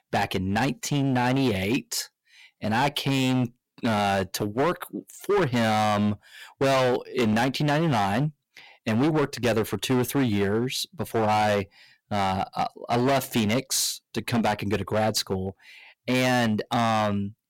back in 1998, and I came uh, to work for him. Well, in 1999, and we worked together for two or three years before I uh, I left Phoenix to come back and go to grad school. And, um,